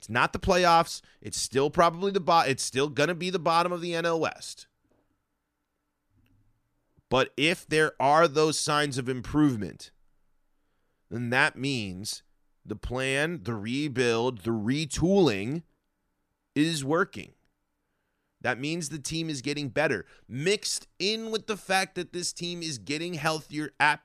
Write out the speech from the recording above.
not the playoffs. It's still probably the bot. It's still going to be the bottom of the NL West. But if there are those signs of improvement, then that means the plan, the rebuild, the retooling, is working. That means the team is getting better, mixed in with the fact that this team is getting healthier at